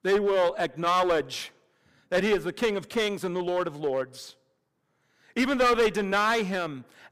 They will acknowledge that he is the King of Kings and the Lord of Lords. Even though they deny him